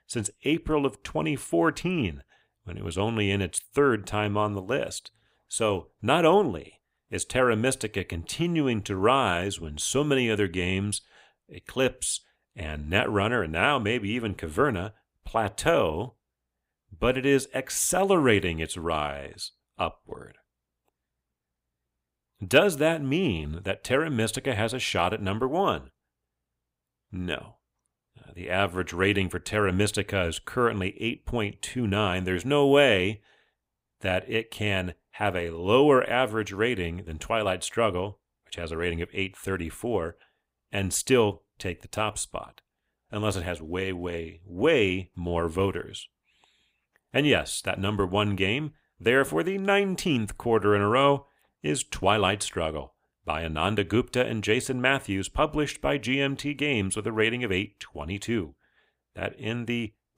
since April of 2014, when it was only in its third time on the list. So, not only is Terra Mystica continuing to rise when so many other games, Eclipse and Netrunner, and now maybe even Caverna, plateau, but it is accelerating its rise upward. Does that mean that Terra Mystica has a shot at number one? No. The average rating for Terra Mystica is currently 8.29. There's no way that it can. Have a lower average rating than Twilight Struggle, which has a rating of 834, and still take the top spot, unless it has way, way, way more voters. And yes, that number one game, there for the 19th quarter in a row, is Twilight Struggle, by Ananda Gupta and Jason Matthews, published by GMT Games with a rating of 822. That in the